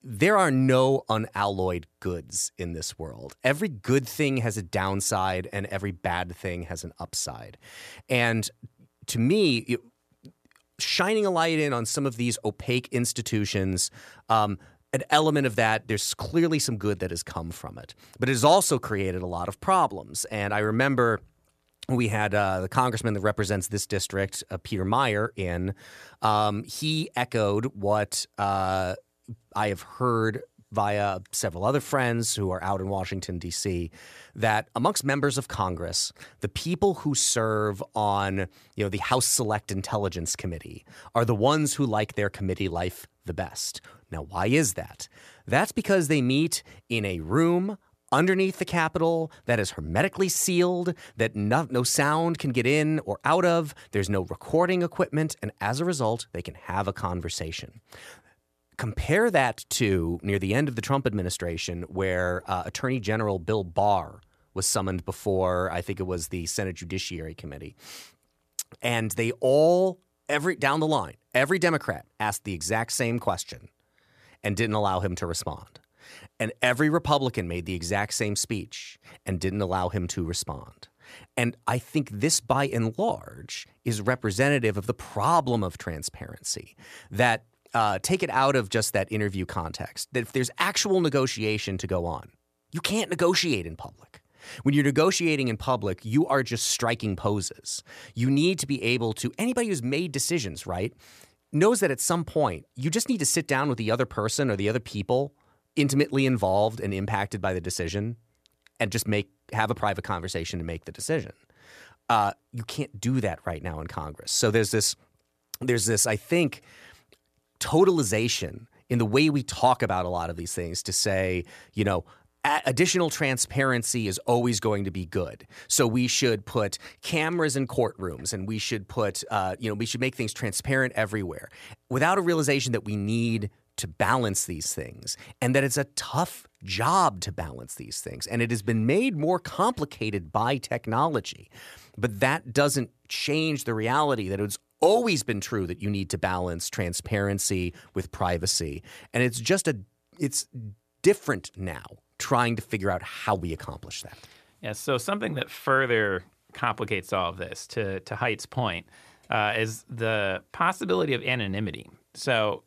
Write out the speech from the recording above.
there are no unalloyed goods in this world. Every good thing has a downside, and every bad thing has an upside. And to me. It, Shining a light in on some of these opaque institutions, um, an element of that, there's clearly some good that has come from it. But it has also created a lot of problems. And I remember we had uh, the congressman that represents this district, uh, Peter Meyer, in. Um, he echoed what uh, I have heard. Via several other friends who are out in Washington, D.C., that amongst members of Congress, the people who serve on you know, the House Select Intelligence Committee are the ones who like their committee life the best. Now, why is that? That's because they meet in a room underneath the Capitol that is hermetically sealed, that no, no sound can get in or out of, there's no recording equipment, and as a result, they can have a conversation compare that to near the end of the Trump administration where uh, attorney general Bill Barr was summoned before I think it was the Senate Judiciary Committee and they all every down the line every democrat asked the exact same question and didn't allow him to respond and every republican made the exact same speech and didn't allow him to respond and i think this by and large is representative of the problem of transparency that uh, take it out of just that interview context. That if there's actual negotiation to go on, you can't negotiate in public. When you're negotiating in public, you are just striking poses. You need to be able to. Anybody who's made decisions right knows that at some point you just need to sit down with the other person or the other people intimately involved and impacted by the decision, and just make have a private conversation to make the decision. Uh, you can't do that right now in Congress. So there's this. There's this. I think. Totalization in the way we talk about a lot of these things to say, you know, additional transparency is always going to be good. So we should put cameras in courtrooms and we should put, uh, you know, we should make things transparent everywhere without a realization that we need to balance these things and that it's a tough job to balance these things. And it has been made more complicated by technology. But that doesn't change the reality that it's. Always been true that you need to balance transparency with privacy. And it's just a it's different now trying to figure out how we accomplish that. Yeah, so something that further complicates all of this to, to Height's point uh, is the possibility of anonymity. So